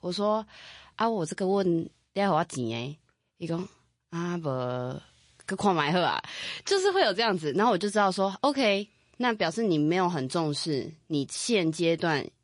我说：“啊，我这个问，待会我讲哎。”一讲：“啊，不，个看买好啊。”就是会有这样子，然后我就知道说：“OK，那表示你没有很重视你现阶段